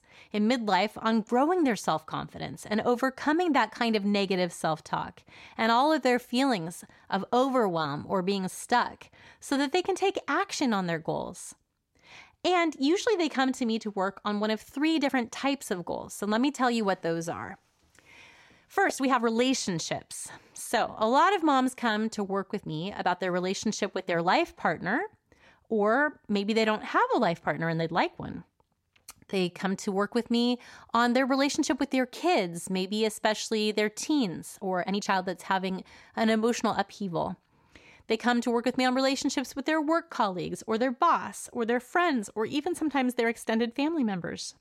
in midlife on growing their self confidence and overcoming that kind of negative self talk and all of their feelings of overwhelm or being stuck so that they can take action on their goals. And usually they come to me to work on one of three different types of goals. So let me tell you what those are. First, we have relationships. So a lot of moms come to work with me about their relationship with their life partner. Or maybe they don't have a life partner and they'd like one. They come to work with me on their relationship with their kids, maybe especially their teens or any child that's having an emotional upheaval. They come to work with me on relationships with their work colleagues or their boss or their friends or even sometimes their extended family members.